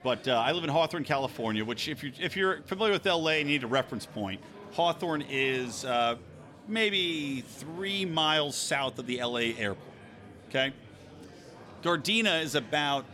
but uh, i live in hawthorne california which if, you, if you're familiar with la and you need a reference point hawthorne is uh, maybe three miles south of the la airport okay gardena is about